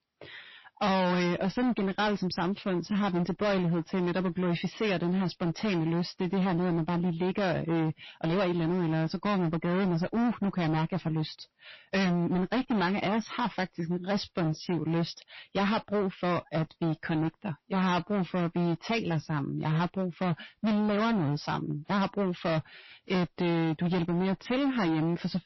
Og, øh, og sådan generelt som samfund, så har vi en tilbøjelighed til netop at glorificere den her spontane lyst. Det er det her med, at man bare lige ligger øh, og laver et eller andet, eller så går man på gaden og så, uh, nu kan jeg mærke, at jeg får lyst. Øhm, men rigtig mange af os har faktisk en responsiv lyst. Jeg har brug for, at vi connecter. Jeg har brug for, at vi taler sammen. Jeg har brug for, at vi laver noget sammen. Jeg har brug for, at øh, du hjælper mere til herhjemme, for